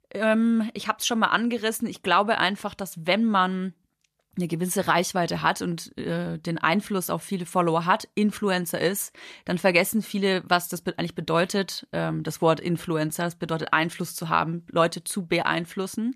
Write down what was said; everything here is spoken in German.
Ähm, ich hab's schon mal angerissen. Ich glaube einfach, dass wenn man eine gewisse Reichweite hat und äh, den Einfluss auf viele Follower hat, Influencer ist, dann vergessen viele, was das be- eigentlich bedeutet, ähm, das Wort Influencer. Das bedeutet, Einfluss zu haben, Leute zu beeinflussen.